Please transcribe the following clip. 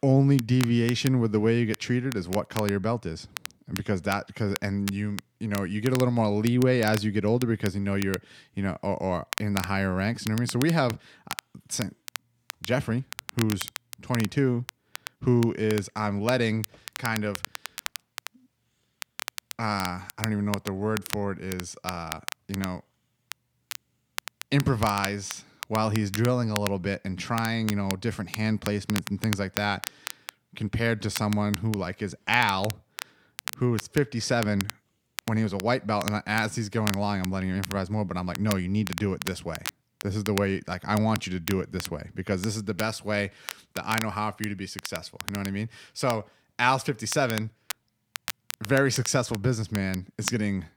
only deviation with the way you get treated is what color your belt is. And because that, because, and you, you know, you get a little more leeway as you get older because you know you're, you know, or, or in the higher ranks. You know what I mean? So we have St. Jeffrey, who's 22, who is, I'm letting kind of. Uh, I don't even know what the word for it is, uh, you know, improvise while he's drilling a little bit and trying, you know, different hand placements and things like that compared to someone who like is Al who is 57 when he was a white belt and as he's going along, I'm letting him improvise more. But I'm like, no, you need to do it this way. This is the way like I want you to do it this way because this is the best way that I know how for you to be successful. You know what I mean? So Al's 57. Very successful businessman is getting